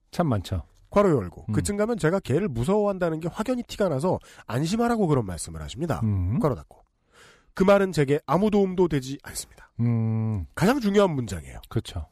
참 많죠. 괄호 열고 음. 그쯤 가면 제가 개를 무서워한다는 게 확연히 티가 나서 안심하라고 그런 말씀을 하십니다. 음. 괄호 닫고 그 말은 제게 아무 도움도 되지 않습니다. 음. 가장 중요한 문장이에요. 그렇죠.